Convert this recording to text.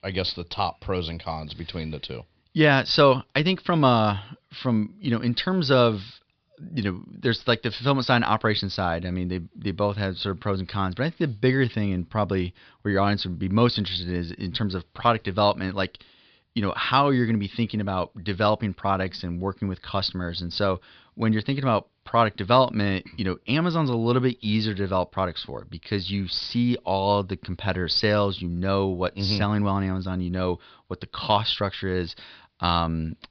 I guess, the top pros and cons between the two? Yeah. So, I think from uh, from you know, in terms of, you know, there's like the fulfillment side, and operation side. I mean, they they both have sort of pros and cons. But I think the bigger thing, and probably where your audience would be most interested, in is in terms of product development, like, you know, how you're going to be thinking about developing products and working with customers. And so, when you're thinking about Product development, you know, Amazon's a little bit easier to develop products for because you see all the competitor sales, you know, what's mm-hmm. selling well on Amazon, you know, what the cost structure is. Um,